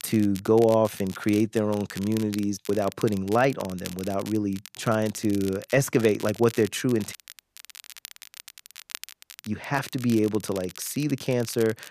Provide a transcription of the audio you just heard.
to go off and create their own communities without putting light on them without really trying to excavate like what their true intentions you have to be able to like see the cancer